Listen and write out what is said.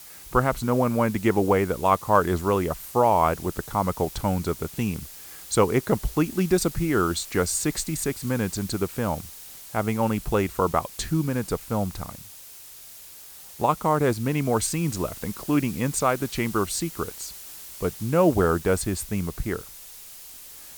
Perhaps no one wanted to give away that Lockhart is really a fraud with the comical tones of the theme, so it completely disappears just 66 minutes into the film, having only played for about two minutes of film time. Lockhart has many more scenes left, including Inside the Chamber of Secrets, but nowhere does his theme appear.